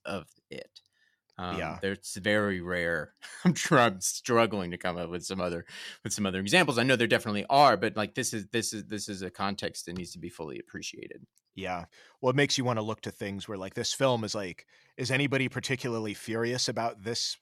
of it. Um, yeah, they're it's very rare. I'm, sure I'm struggling to come up with some other with some other examples. I know there definitely are. But like this is this is this is a context that needs to be fully appreciated. Yeah. What well, makes you want to look to things where like this film is like, is anybody particularly furious about this